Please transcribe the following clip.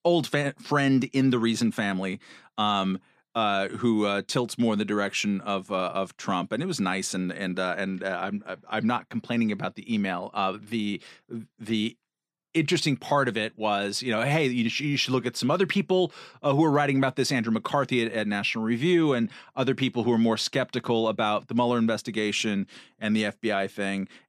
old fa- friend in the Reason family um, uh, who uh, tilts more in the direction of uh, of Trump, and it was nice, and and uh, and uh, I'm I'm not complaining about the email uh, the the. Interesting part of it was, you know, hey, you, sh- you should look at some other people uh, who are writing about this Andrew McCarthy at, at National Review and other people who are more skeptical about the Mueller investigation and the FBI thing